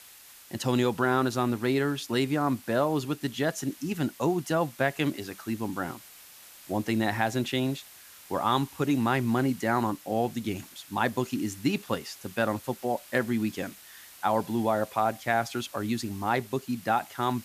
Antonio Brown is on the Raiders, Le'Veon Bell is with the Jets, and even Odell Beckham is a Cleveland Brown. One thing that hasn't changed, where I'm putting my money down on all the games, MyBookie is the place to bet on football every weekend. Our Blue Wire podcasters are using MyBookie.com